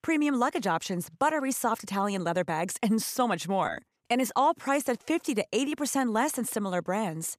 premium luggage options, buttery soft Italian leather bags, and so much more. And is all priced at 50 to 80% less than similar brands.